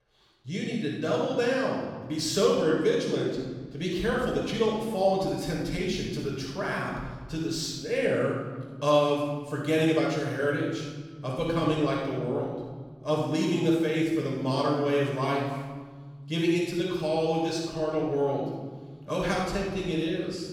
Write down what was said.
You need to double down and be sober and vigilant to be careful that you don't fall into the temptation, to the trap, to the snare of forgetting about your heritage, of becoming like the world, of leaving the faith for the modern way of life, giving into the call of this carnal world. Oh, how tempting it is.